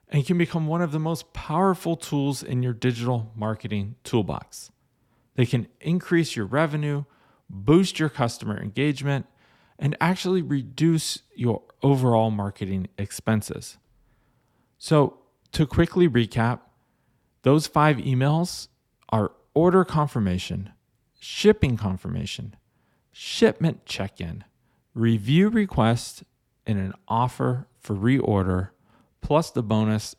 and can become one of the most powerful tools in your digital marketing toolbox. They can increase your revenue, boost your customer engagement and actually reduce your overall marketing expenses. So, to quickly recap, those 5 emails are order confirmation, shipping confirmation, shipment check-in, review request, and an offer for reorder, plus the bonus